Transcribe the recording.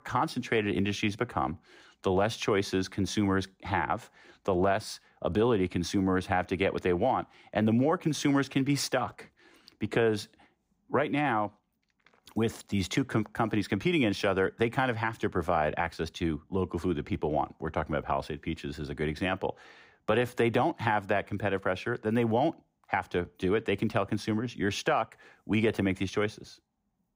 concentrated industries become, the less choices consumers have, the less ability consumers have to get what they want, and the more consumers can be stuck. Because right now, with these two com- companies competing against each other, they kind of have to provide access to local food that people want. We're talking about Palisade peaches is a good example. But if they don't have that competitive pressure, then they won't have to do it. They can tell consumers, you're stuck, we get to make these choices.